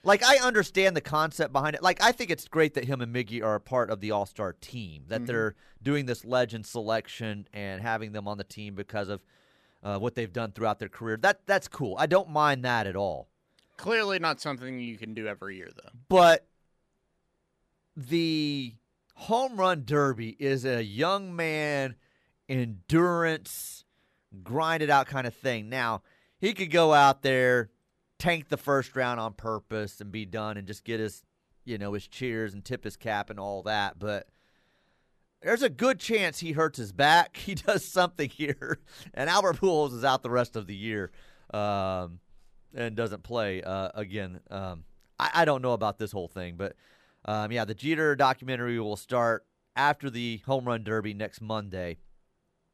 like I understand the concept behind it. Like I think it's great that him and Miggy are a part of the All Star team. That mm-hmm. they're doing this Legend Selection and having them on the team because of uh, what they've done throughout their career. That that's cool. I don't mind that at all. Clearly not something you can do every year though. But the home run derby is a young man endurance, grinded out kind of thing. Now, he could go out there, tank the first round on purpose and be done and just get his you know, his cheers and tip his cap and all that, but there's a good chance he hurts his back. He does something here and Albert Pools is out the rest of the year. Um and doesn't play uh, again. Um, I, I don't know about this whole thing, but um, yeah, the Jeter documentary will start after the home run derby next Monday,